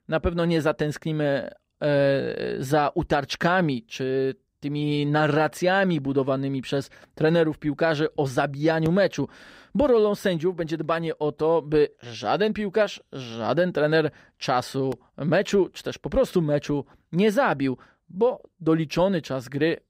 Na pewno nie zatęsknimy e, za utarczkami czy tymi narracjami budowanymi przez trenerów piłkarzy o zabijaniu meczu, bo rolą sędziów będzie dbanie o to, by żaden piłkarz, żaden trener czasu meczu, czy też po prostu meczu nie zabił. Bo doliczony czas gry